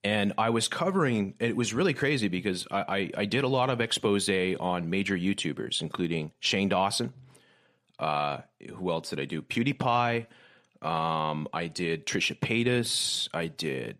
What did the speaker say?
And I was covering, it was really crazy because I, I, I did a lot of expose on major YouTubers, including Shane Dawson. Uh, who else did I do? PewDiePie. Um, I did Trisha Paytas. I did